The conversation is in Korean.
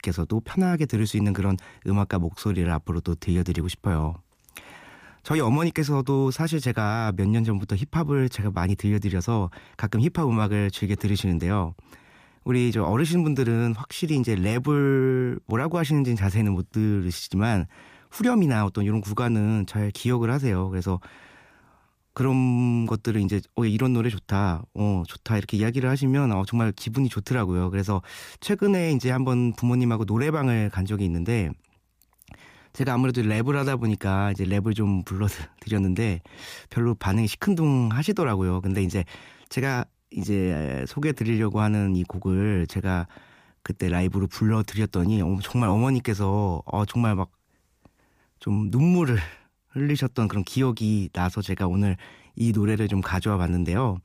편하게 들을 수 있는 그런 음악과 목소리를 앞으로도 들려드리고 싶어요. 저희 어머니께서도 사실 제가 몇년 전부터 힙합을 제가 많이 들려드려서 가끔 힙합 음악을 즐겨 들으시는데요. 우리 저 어르신 분들은 확실히 이제 랩을 뭐라고 하시는지 자세히는 못 들으시지만 후렴이나 어떤 이런 구간은 잘 기억을 하세요. 그래서. 그런 것들을 이제 어 이런 노래 좋다 어 좋다 이렇게 이야기를 하시면 어 정말 기분이 좋더라고요 그래서 최근에 이제 한번 부모님하고 노래방을 간 적이 있는데 제가 아무래도 랩을 하다 보니까 이제 랩을 좀 불러드렸는데 별로 반응이 시큰둥 하시더라고요 근데 이제 제가 이제 소개해 드리려고 하는 이 곡을 제가 그때 라이브로 불러드렸더니 정말 어머니께서 어 정말 막좀 눈물을 흘리셨던 그런 기억이 나서 제가 오늘 이 노래를 좀 가져와 봤는데요.